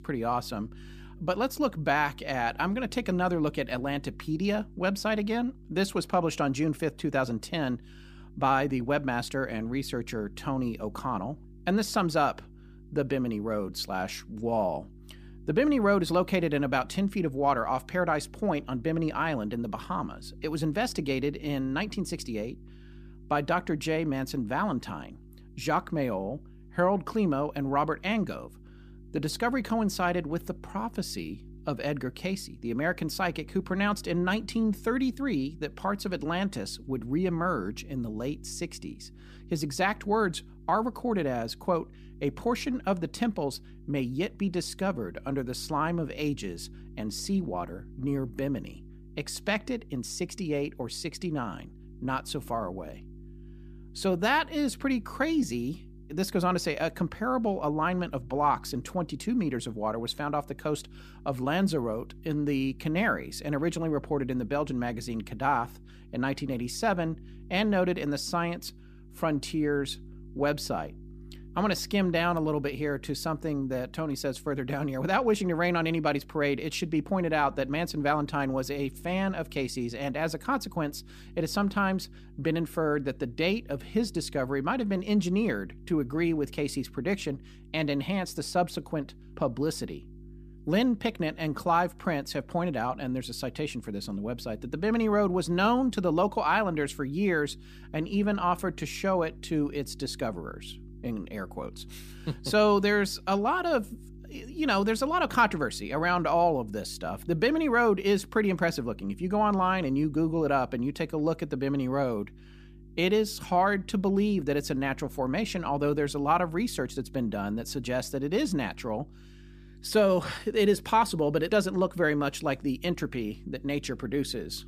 pretty awesome. But let's look back at, I'm going to take another look at Atlantipedia website again. This was published on June 5th, 2010 by the webmaster and researcher Tony O'Connell. And this sums up the Bimini Road slash wall. The Bimini Road is located in about 10 feet of water off Paradise Point on Bimini Island in the Bahamas. It was investigated in 1968 by Dr. J. Manson Valentine, Jacques Mayol, Harold Klimo, and Robert Angove. The discovery coincided with the prophecy of Edgar Casey, the American psychic, who pronounced in 1933 that parts of Atlantis would reemerge in the late 60s. His exact words are recorded as, quote, "A portion of the temples may yet be discovered under the slime of ages and seawater near Bimini. expected it in 68 or 69. Not so far away." So that is pretty crazy. This goes on to say a comparable alignment of blocks in 22 meters of water was found off the coast of Lanzarote in the Canaries and originally reported in the Belgian magazine Kadath in 1987 and noted in the Science Frontiers website. I'm going to skim down a little bit here to something that Tony says further down here. Without wishing to rain on anybody's parade, it should be pointed out that Manson Valentine was a fan of Casey's, and as a consequence, it has sometimes been inferred that the date of his discovery might have been engineered to agree with Casey's prediction and enhance the subsequent publicity. Lynn Picknett and Clive Prince have pointed out, and there's a citation for this on the website, that the Bimini Road was known to the local islanders for years and even offered to show it to its discoverers. In air quotes. so there's a lot of, you know, there's a lot of controversy around all of this stuff. The Bimini Road is pretty impressive looking. If you go online and you Google it up and you take a look at the Bimini Road, it is hard to believe that it's a natural formation, although there's a lot of research that's been done that suggests that it is natural. So it is possible, but it doesn't look very much like the entropy that nature produces